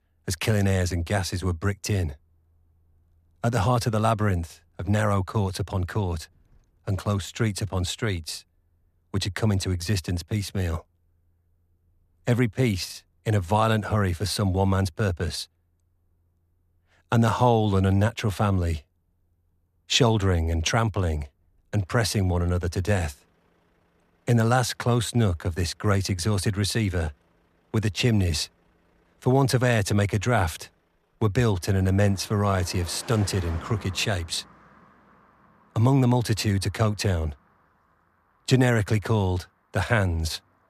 as killing airs and gases were bricked in, at the heart of the labyrinth of narrow courts upon court and close streets upon streets, which had come into existence piecemeal. Every piece in a violent hurry for some one man's purpose. And the whole an unnatural family, shouldering and trampling and pressing one another to death, in the last close nook of this great exhausted receiver, with the chimneys, for want of air to make a draft, were built in an immense variety of stunted and crooked shapes. Among the multitude to Coketown. Town, Generically called the Hands,